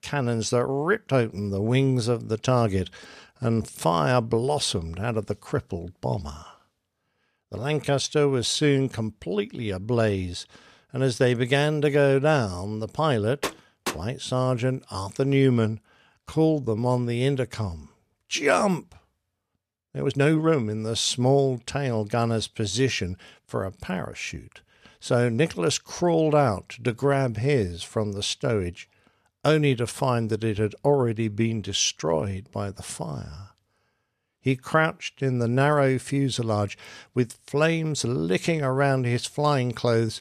cannons that ripped open the wings of the target, and fire blossomed out of the crippled bomber. The Lancaster was soon completely ablaze, and as they began to go down, the pilot, Flight Sergeant Arthur Newman, called them on the intercom, Jump! There was no room in the small tail gunner's position for a parachute, so Nicholas crawled out to grab his from the stowage, only to find that it had already been destroyed by the fire. He crouched in the narrow fuselage, with flames licking around his flying clothes